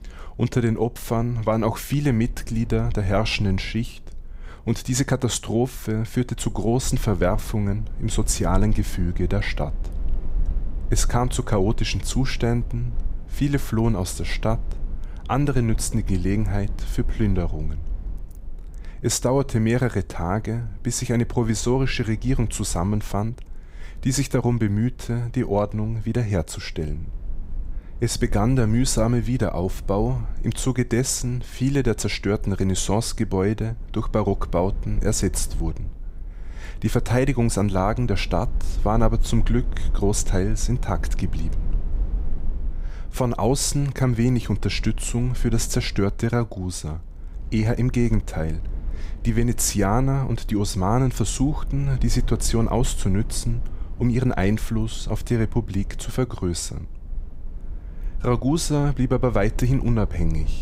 Unter den Opfern waren auch viele Mitglieder der herrschenden Schicht, und diese Katastrophe führte zu großen Verwerfungen im sozialen Gefüge der Stadt. Es kam zu chaotischen Zuständen, viele flohen aus der Stadt, andere nützten die Gelegenheit für Plünderungen. Es dauerte mehrere Tage, bis sich eine provisorische Regierung zusammenfand, die sich darum bemühte, die Ordnung wiederherzustellen. Es begann der mühsame Wiederaufbau, im Zuge dessen viele der zerstörten Renaissancegebäude durch Barockbauten ersetzt wurden. Die Verteidigungsanlagen der Stadt waren aber zum Glück großteils intakt geblieben. Von außen kam wenig Unterstützung für das zerstörte Ragusa, eher im Gegenteil. Die Venezianer und die Osmanen versuchten, die Situation auszunützen, um ihren Einfluss auf die Republik zu vergrößern. Ragusa blieb aber weiterhin unabhängig,